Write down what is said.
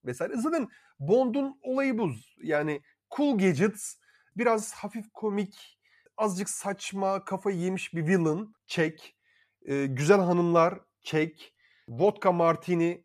vesaire. zaten Bond'un olayı bu. Yani cool gadgets, biraz hafif komik, azıcık saçma, kafa yemiş bir villain, çek. E, güzel hanımlar, çek. Vodka Martini,